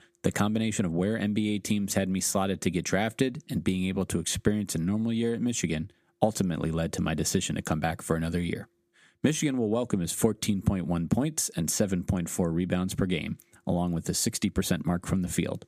"The combination of where NBA teams had me slotted to get drafted and being able to experience a normal year at Michigan ultimately led to my decision to come back for another year." Michigan will welcome his 14.1 points and 7.4 rebounds per game, along with the 60% mark from the field.